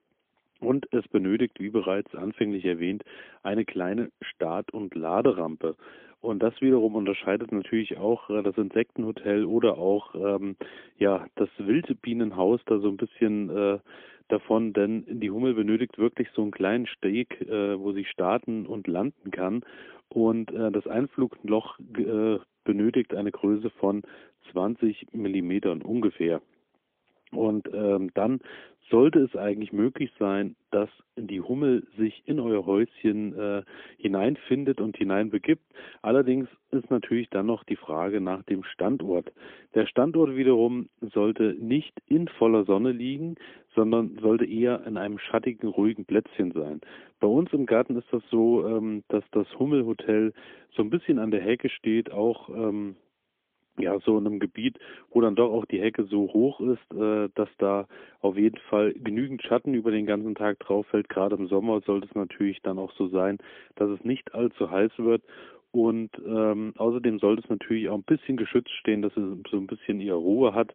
und es benötigt, wie bereits anfänglich erwähnt, eine kleine Start- und Laderampe. Und das wiederum unterscheidet natürlich auch das Insektenhotel oder auch ähm, ja, das Wildbienenhaus da so ein bisschen äh, davon, denn die Hummel benötigt wirklich so einen kleinen Steg, äh, wo sie starten und landen kann. Und äh, das Einflugloch äh, benötigt eine Größe von 20 Millimetern ungefähr. Und ähm, dann sollte es eigentlich möglich sein. Dass die Hummel sich in euer Häuschen äh, hineinfindet und hineinbegibt. Allerdings ist natürlich dann noch die Frage nach dem Standort. Der Standort wiederum sollte nicht in voller Sonne liegen, sondern sollte eher in einem schattigen, ruhigen Plätzchen sein. Bei uns im Garten ist das so, ähm, dass das Hummelhotel so ein bisschen an der Hecke steht, auch. Ähm, ja, so in einem Gebiet, wo dann doch auch die Hecke so hoch ist, dass da auf jeden Fall genügend Schatten über den ganzen Tag drauf fällt. Gerade im Sommer sollte es natürlich dann auch so sein, dass es nicht allzu heiß wird. Und ähm, außerdem sollte es natürlich auch ein bisschen geschützt stehen, dass sie so ein bisschen ihre Ruhe hat.